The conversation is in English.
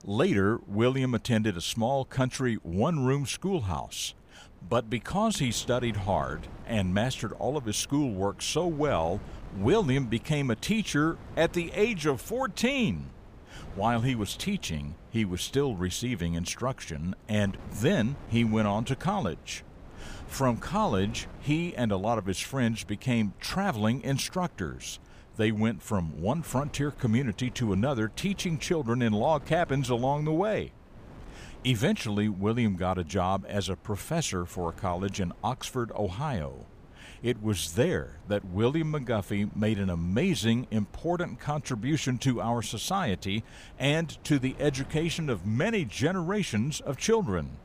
Later, William attended a small country one room schoolhouse, but because he studied hard and mastered all of his schoolwork so well, William became a teacher at the age of fourteen. While he was teaching he was still receiving instruction and then he went on to college. From college he and a lot of his friends became traveling instructors. They went from one frontier community to another teaching children in log cabins along the way. Eventually, William got a job as a professor for a college in Oxford, Ohio. It was there that William McGuffey made an amazing important contribution to our society and to the education of many generations of children.